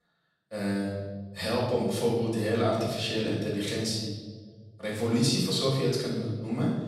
helpen om bijvoorbeeld die hele artificiële intelligentie. Revolutie, voor zoveel je het kunt noemen,